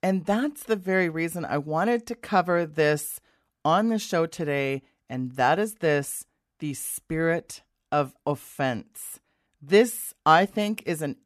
And that's the very reason I wanted to cover this on the show today. And that is this the spirit of offense. This, I think, is an